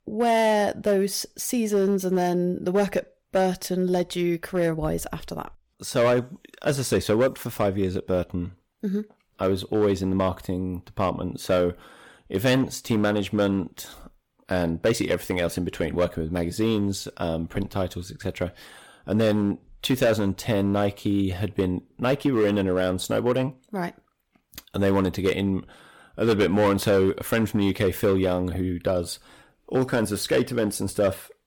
where those seasons and then the work at Burton led you career wise after that so i as i say so i worked for five years at burton mm-hmm. i was always in the marketing department so events team management and basically everything else in between working with magazines um, print titles etc and then 2010 nike had been nike were in and around snowboarding right and they wanted to get in a little bit more and so a friend from the uk phil young who does all kinds of skate events and stuff